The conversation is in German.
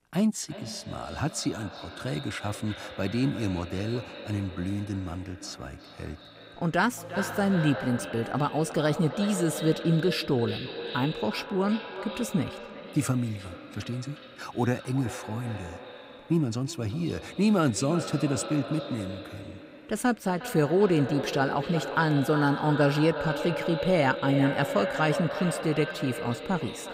einziges Mal hat sie ein Porträt geschaffen, bei dem ihr Modell einen blühenden Mandelzweig hält. Und das ist sein Lieblingsbild, aber ausgerechnet dieses wird ihm gestohlen. Einbruchspuren gibt es nicht. Die Familie, verstehen Sie? Oder enge Freunde. Niemand sonst war hier. Niemand sonst hätte das Bild mitnehmen können. Deshalb zeigt Ferro den Diebstahl auch nicht an, sondern engagiert Patrick Rippert, einen erfolgreichen Kunstdetektiv aus Paris.